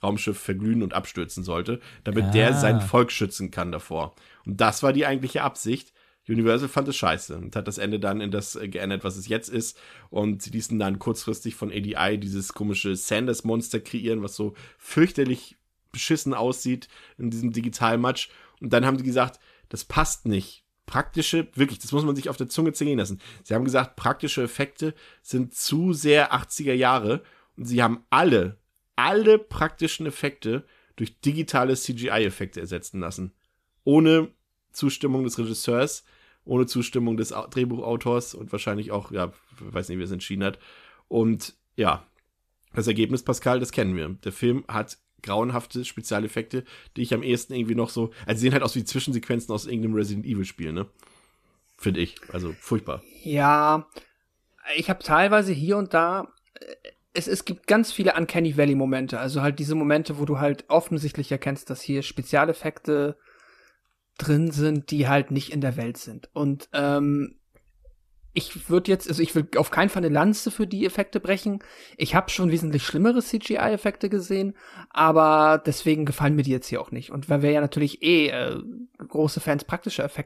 Raumschiff verglühen und abstürzen sollte, damit ah. der sein Volk schützen kann davor. Und das war die eigentliche Absicht. Universal fand es scheiße und hat das Ende dann in das geändert, was es jetzt ist. Und sie ließen dann kurzfristig von ADI dieses komische Sanders Monster kreieren, was so fürchterlich beschissen aussieht in diesem Digitalmatch. Und dann haben sie gesagt, das passt nicht. Praktische, wirklich, das muss man sich auf der Zunge zergehen lassen. Sie haben gesagt, praktische Effekte sind zu sehr 80er Jahre und sie haben alle, alle praktischen Effekte durch digitale CGI Effekte ersetzen lassen. Ohne Zustimmung des Regisseurs, ohne Zustimmung des Drehbuchautors und wahrscheinlich auch ja, weiß nicht, wie es entschieden hat und ja, das Ergebnis Pascal, das kennen wir. Der Film hat grauenhafte Spezialeffekte, die ich am ehesten irgendwie noch so, sie also sehen halt aus so wie Zwischensequenzen aus irgendeinem Resident Evil Spiel, ne? finde ich, also furchtbar. Ja, ich habe teilweise hier und da es es gibt ganz viele uncanny valley Momente, also halt diese Momente, wo du halt offensichtlich erkennst, dass hier Spezialeffekte Drin sind, die halt nicht in der Welt sind. Und, ähm, ich würde jetzt, also ich will auf keinen Fall eine Lanze für die Effekte brechen. Ich habe schon wesentlich schlimmere CGI-Effekte gesehen, aber deswegen gefallen mir die jetzt hier auch nicht. Und weil wir ja natürlich eh äh, große Fans praktischer